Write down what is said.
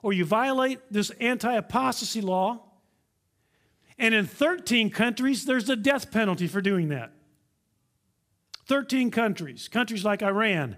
or you violate this anti apostasy law. And in 13 countries, there's the death penalty for doing that. 13 countries, countries like Iran.